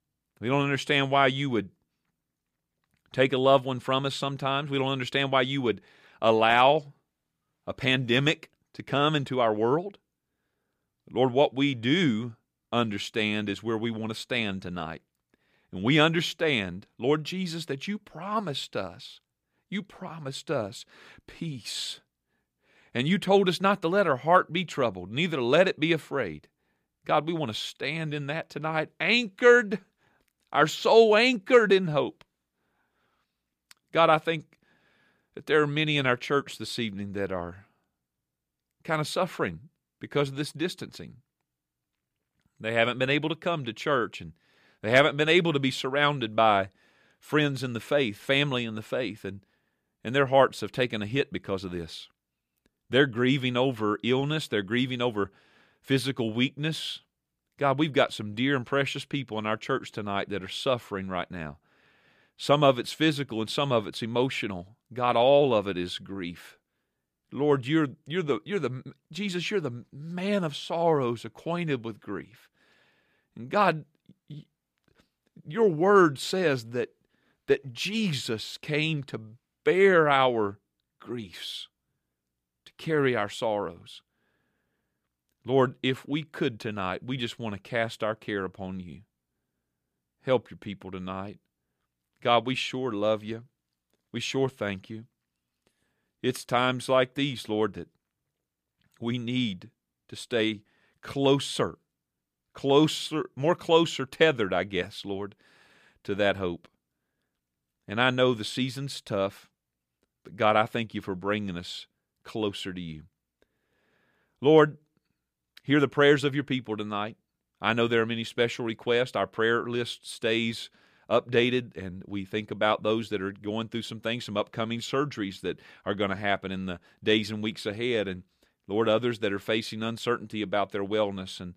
We don't understand why you would take a loved one from us sometimes. We don't understand why you would allow a pandemic to come into our world. Lord, what we do understand is where we want to stand tonight. And we understand, Lord Jesus, that you promised us. You promised us peace. And you told us not to let our heart be troubled, neither to let it be afraid. God, we want to stand in that tonight, anchored are so anchored in hope god i think that there are many in our church this evening that are kind of suffering because of this distancing they haven't been able to come to church and they haven't been able to be surrounded by friends in the faith family in the faith and and their hearts have taken a hit because of this they're grieving over illness they're grieving over physical weakness God, we've got some dear and precious people in our church tonight that are suffering right now. Some of it's physical, and some of it's emotional. God, all of it is grief. Lord, you're you're the you're the Jesus. You're the man of sorrows, acquainted with grief. And God, your word says that that Jesus came to bear our griefs, to carry our sorrows lord, if we could tonight we just want to cast our care upon you. help your people tonight. god, we sure love you. we sure thank you. it's times like these, lord, that we need to stay closer, closer, more closer tethered, i guess, lord, to that hope. and i know the season's tough, but god, i thank you for bringing us closer to you. lord, Hear the prayers of your people tonight. I know there are many special requests. Our prayer list stays updated, and we think about those that are going through some things, some upcoming surgeries that are going to happen in the days and weeks ahead. And Lord, others that are facing uncertainty about their wellness. And